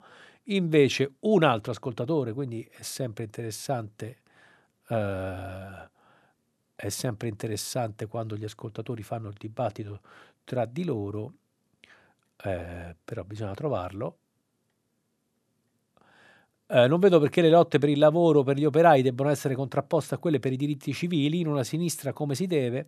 Invece un altro ascoltatore, quindi è sempre interessante, eh, è sempre interessante quando gli ascoltatori fanno il dibattito tra di loro, eh, però bisogna trovarlo. Eh, non vedo perché le lotte per il lavoro, per gli operai, debbano essere contrapposte a quelle per i diritti civili. In una sinistra come si deve